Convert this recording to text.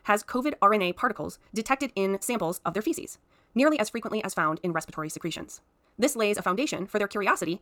has COVID RNA particles detected in samples of their feces, nearly as frequently as found in respiratory secretions. This lays a foundation for their curiosity